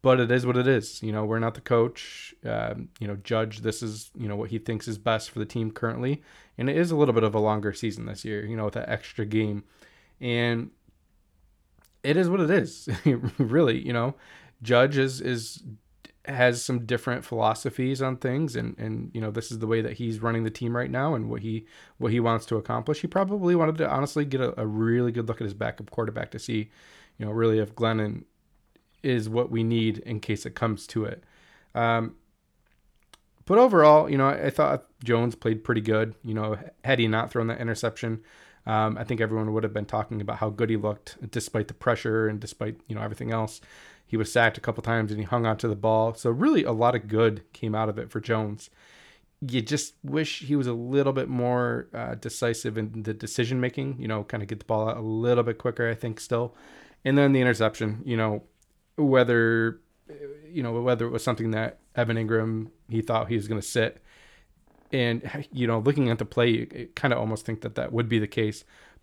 But it is what it is, you know. We're not the coach, um, you know. Judge this is, you know, what he thinks is best for the team currently, and it is a little bit of a longer season this year, you know, with that extra game, and it is what it is, really, you know. Judge is is has some different philosophies on things, and and you know, this is the way that he's running the team right now, and what he what he wants to accomplish. He probably wanted to honestly get a, a really good look at his backup quarterback to see, you know, really if Glennon. Is what we need in case it comes to it. Um, but overall, you know, I, I thought Jones played pretty good. You know, had he not thrown that interception, um, I think everyone would have been talking about how good he looked despite the pressure and despite, you know, everything else. He was sacked a couple of times and he hung on to the ball. So really a lot of good came out of it for Jones. You just wish he was a little bit more uh, decisive in the decision making, you know, kind of get the ball out a little bit quicker, I think, still. And then the interception, you know, whether, you know, whether it was something that Evan Ingram, he thought he was going to sit. And, you know, looking at the play, you kind of almost think that that would be the case.